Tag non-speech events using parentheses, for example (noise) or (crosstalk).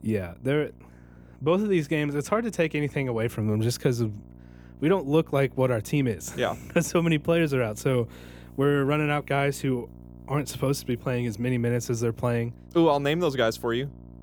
Yeah. They both of these games, it's hard to take anything away from them just cuz we don't look like what our team is. Yeah. (laughs) so many players are out. So we're running out guys who aren't supposed to be playing as many minutes as they're playing. Ooh, I'll name those guys for you.